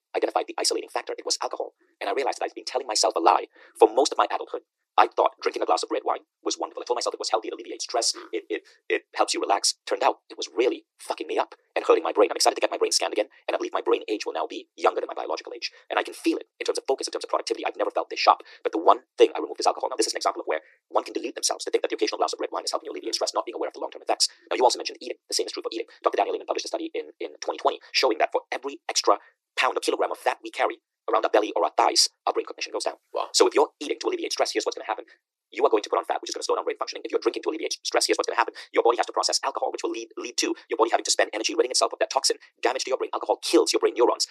identified the isolating factor. It was alcohol. And I realized that I've been telling myself a lie for most of my adulthood. I thought drinking a glass of red wine was wonderful. I told myself it was healthy. It alleviates stress. Mm. It... it it helps you relax. Turned out it was really fucking me up and hurting my brain. I'm excited to get my brain scanned again. And I believe my brain age will now be younger than my biological age. And I can feel it in terms of focus, in terms of productivity. I've never felt this sharp. But the one thing I removed is alcohol. Now, this is an example of where one can delude themselves to think that the occasional glass of red wine is helping you alleviate mm-hmm. stress, not being aware of the long term effects. Now, you also mentioned eating the same is true for eating dr daniel lehman published a study in in 2020 showing that for every extra pound or kilogram of fat we carry around our belly or our thighs our brain cognition goes down wow so if you're eating to alleviate stress here's what's going to happen you are going to put on fat which is going to slow down brain functioning if you're drinking to alleviate stress here's what's going to happen your body has to process alcohol which will lead lead to your body having to spend energy ridding itself of that toxin damage to your brain alcohol kills your brain neurons